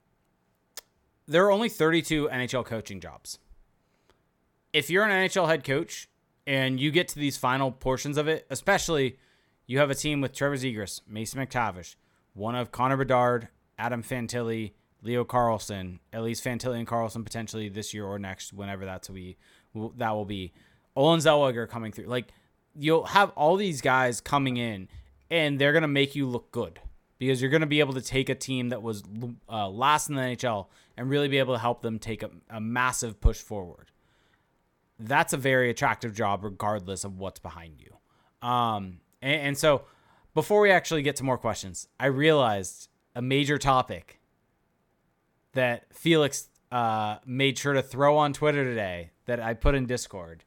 there are only thirty two NHL coaching jobs. If you're an NHL head coach and you get to these final portions of it, especially you have a team with Trevor Zegras, Mason McTavish, one of Connor Bedard, Adam Fantilli, Leo Carlson, at least Fantilli and Carlson potentially this year or next, whenever that's we that will be. Owen Zellweger coming through. Like, you'll have all these guys coming in, and they're going to make you look good because you're going to be able to take a team that was uh, last in the NHL and really be able to help them take a, a massive push forward. That's a very attractive job, regardless of what's behind you. Um, and, and so, before we actually get to more questions, I realized a major topic that Felix uh, made sure to throw on Twitter today that I put in Discord.